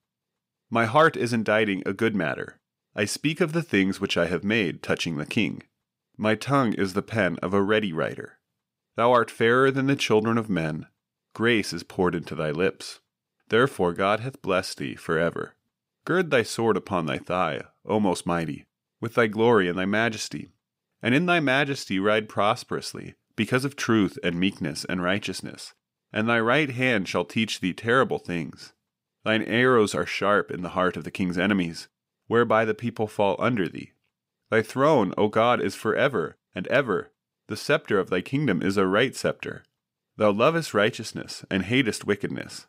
My heart is inditing a good matter. I speak of the things which I have made touching the king. My tongue is the pen of a ready writer. Thou art fairer than the children of men. Grace is poured into thy lips. Therefore God hath blessed thee forever. Gird thy sword upon thy thigh, O most mighty, with thy glory and thy majesty. And in thy majesty ride prosperously, because of truth and meekness and righteousness. And thy right hand shall teach thee terrible things. Thine arrows are sharp in the heart of the king's enemies. Whereby the people fall under thee. Thy throne, O God, is for ever and ever. The sceptre of thy kingdom is a right sceptre. Thou lovest righteousness and hatest wickedness.